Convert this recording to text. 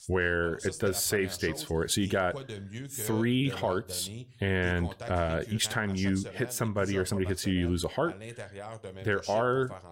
where it does save states for it. So you got three hearts. And uh, each time you hit somebody or somebody hits you, you lose a heart. There are